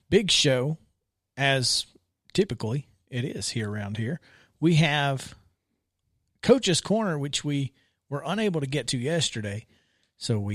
Big show as. Typically, it is here around here. We have Coach's Corner, which we were unable to get to yesterday. So we